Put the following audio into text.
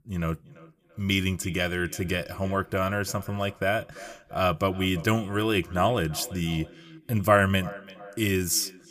you know meeting together to get homework done or something like that, uh, but we don't really acknowledge the environment. Is